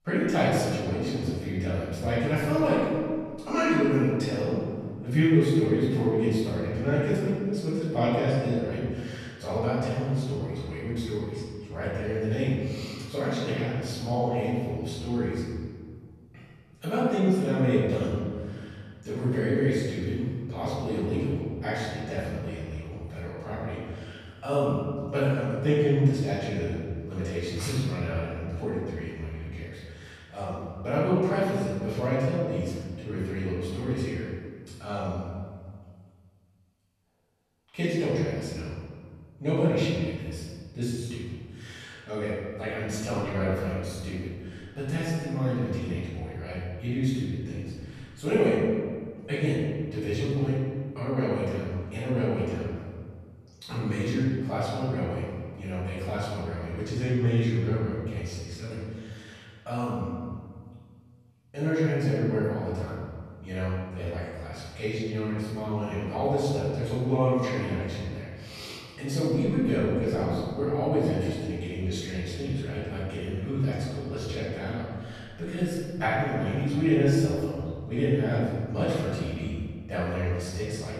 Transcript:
pretty tight situations a few times. Like and I feel like I'm actually gonna tell a few of those stories before we get started tonight because i mean that's what this podcast is right it's all about telling stories wayward stories it's right there in the name so i actually have a small handful of stories about things that i may have done that were very very stupid possibly illegal actually definitely illegal federal property um but i'm thinking the statute of limitations has run out and i'm 43 and like who cares um, but i will preface it before i tell these two or three little stories here um kids don't try this at home. Nobody should do this. This is stupid. Okay. Like I'm just telling you right up front, it was stupid. But that's the mind of a teenage boy, right? You do stupid things. So anyway, again, division point on a railway town, in a railway town, on a major class one railway, you know, a class one railway, which is a major railroad, Kansas City Southern. Um and there are trains everywhere all the time. You know, they had like a classification yard, a small one, it was all this stuff. There's a lot of train action there. And so we would go because I was we're always interested in getting into strange things, right? Like getting. Oh, that's cool. Let's check that out. Because back in the 90s, we didn't have cell phones. We didn't have much for TV down there in the sticks